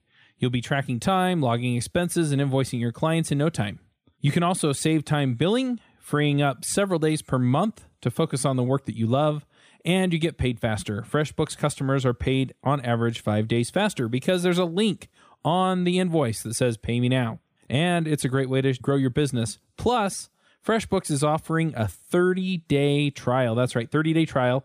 You'll be tracking time, logging expenses, and invoicing your clients in no time. You can also save time billing, freeing up several days per month to focus on the work that you love, and you get paid faster. FreshBooks customers are paid on average five days faster because there's a link on the invoice that says Pay Me Now. And it's a great way to grow your business. Plus, FreshBooks is offering a 30-day trial. That's right, 30-day trial.